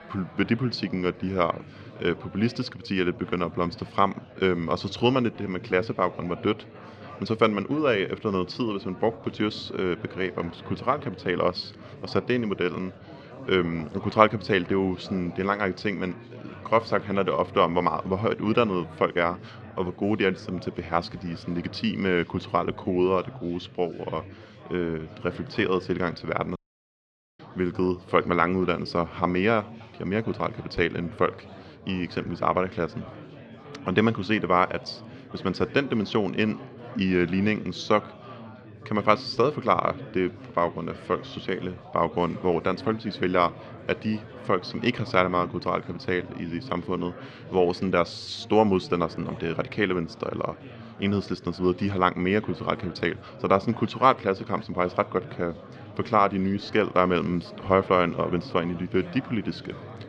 pol- værdipolitikken og de her øh, populistiske partier begynder at blomstre frem. Øhm, og så troede man, at det her med klassebaggrund var dødt. Men så fandt man ud af efter noget tid, hvis man brugte Butius' øh, begreb om kulturelt kapital også, og satte det ind i modellen. Øhm, og kulturel kapital, det er jo sådan det er en lang række ting, men øh, groft sagt handler det ofte om, hvor, meget, hvor højt uddannet folk er, og hvor gode de er de til at beherske de sådan, legitime kulturelle koder og det gode sprog. og Øh, reflekteret tilgang til verden osv., hvilket folk med lange uddannelser har mere, de har mere kulturelt kapital end folk i eksempelvis arbejderklassen. Og det man kunne se, det var, at hvis man satte den dimension ind i øh, ligningen, så kan man faktisk stadig forklare det på baggrund af folks sociale baggrund, hvor dansk folkepartis vælger, at de folk, som ikke har særlig meget kulturelt kapital i, i, i samfundet, hvor sådan deres store sådan om det er radikale venstre eller enhedslisten osv., de har langt mere kulturelt kapital. Så der er sådan en kulturelt klassekamp, som faktisk ret godt kan forklare de nye skæld, der er mellem højrefløjen og venstrefløjen i de politiske